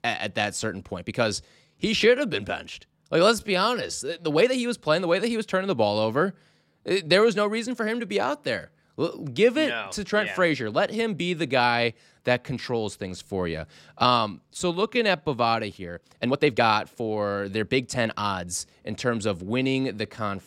at-, at that certain point because he should have been benched. Like, let's be honest. The way that he was playing, the way that he was turning the ball over, it- there was no reason for him to be out there. L- give it no. to Trent yeah. Frazier. Let him be the guy that controls things for you. Um, so looking at Bavada here and what they've got for their big 10 odds in terms of winning the